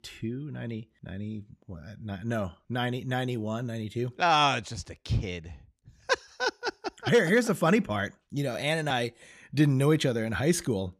90, 90, what, no, 90, 91, 92. Oh, just a kid. Here, here's the funny part. You know, Ann and I didn't know each other in high school.